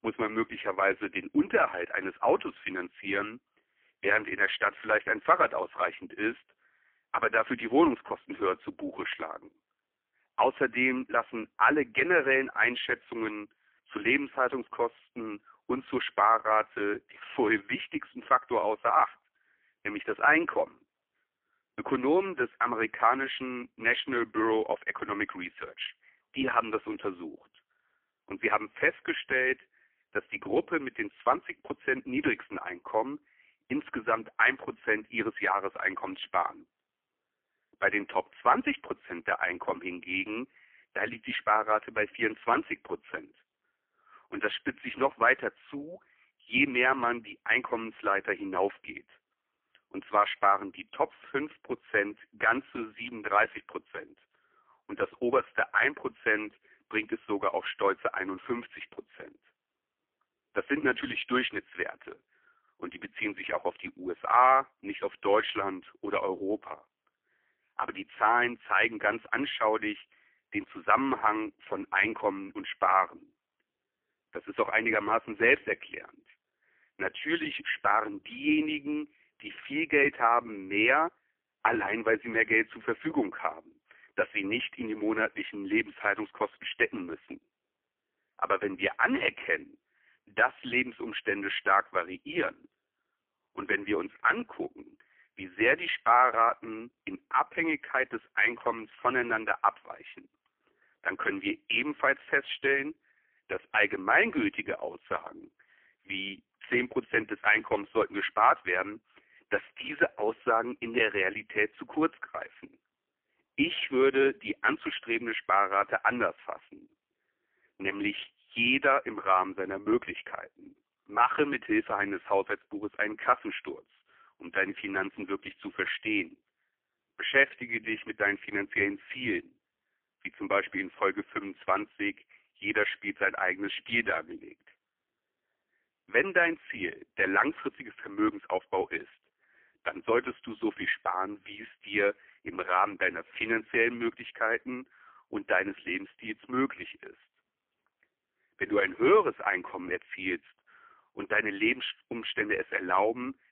muss man möglicherweise den Unterhalt eines Autos finanzieren, während in der Stadt vielleicht ein Fahrrad ausreichend ist, aber dafür die Wohnungskosten höher zu Buche schlagen. Außerdem lassen alle generellen Einschätzungen zu Lebenshaltungskosten und zur Sparrate den vorher wichtigsten Faktor außer Acht, nämlich das Einkommen. Ökonomen des amerikanischen National Bureau of Economic Research, die haben das untersucht. Und sie haben festgestellt, dass die Gruppe mit den 20% niedrigsten Einkommen insgesamt 1% ihres Jahreseinkommens sparen. Bei den Top 20% der Einkommen hingegen, da liegt die Sparrate bei 24%. Und das spitzt sich noch weiter zu, je mehr man die Einkommensleiter hinaufgeht. Und zwar sparen die Top 5% ganze 37%. Und das oberste 1% bringt es sogar auf stolze 51%. Das sind natürlich Durchschnittswerte. Und die beziehen sich auch auf die USA, nicht auf Deutschland oder Europa. Aber die Zahlen zeigen ganz anschaulich den Zusammenhang von Einkommen und Sparen. Das ist auch einigermaßen selbsterklärend. Natürlich sparen diejenigen, die viel Geld haben, mehr, allein weil sie mehr Geld zur Verfügung haben, dass sie nicht in die monatlichen Lebenshaltungskosten stecken müssen. Aber wenn wir anerkennen, dass Lebensumstände stark variieren und wenn wir uns angucken, wie sehr die Sparraten in Abhängigkeit des Einkommens voneinander abweichen, dann können wir ebenfalls feststellen, dass allgemeingültige Aussagen, wie 10% des Einkommens sollten gespart werden, dass diese Aussagen in der Realität zu kurz greifen. Ich würde die anzustrebende Sparrate anders fassen, nämlich jeder im Rahmen seiner Möglichkeiten. Mache mithilfe eines Haushaltsbuches einen Kassensturz, um deine Finanzen wirklich zu verstehen. Beschäftige dich mit deinen finanziellen Zielen, wie zum Beispiel in Folge 25. Jeder spielt sein eigenes Spiel dargelegt. Wenn dein Ziel der langfristige Vermögensaufbau ist, dann solltest du so viel sparen, wie es dir im Rahmen deiner finanziellen Möglichkeiten und deines Lebensstils möglich ist. Wenn du ein höheres Einkommen erzielst und deine Lebensumstände es erlauben,